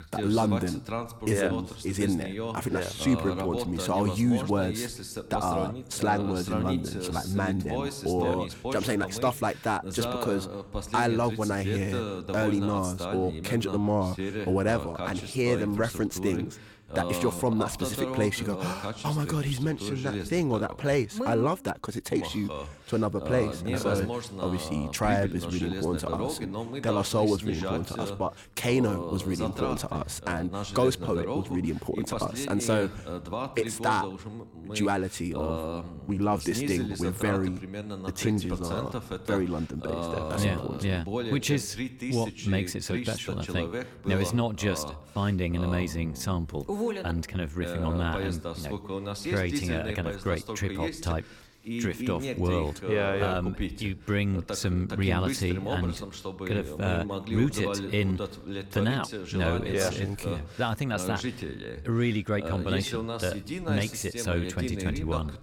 that london yeah. is in there i think yeah. that's super important to me so i'll use words that are slang words in london so like man them or yeah. do you know what i'm saying like stuff like that just because i love when i hear early nas or kendrick lamar or whatever and hear them reference things that if you're from that specific place, you go, oh my god, he's mentioned that thing or that place. I love that because it takes you to another place. And Uh-oh. so, obviously, Tribe is really important to us, and De La soul was really important to us, but Kano was really, us was really important to us, and Ghost Poet was really important to us. And so, it's that duality of we love this thing, but we're very the tinges are very London based. That's yeah, important, to yeah. Me. Which is. What makes it so special, I think, you thank know, it's you. not just finding an amazing sample and kind of riffing on that and, you know, creating a, a kind of great trip-hop type drift-off world. Yeah, yeah. Um, you bring some reality and kind of uh, root it in the now. You no, know, yeah, thank you. you know, I think that's that really great combination that makes it so 2021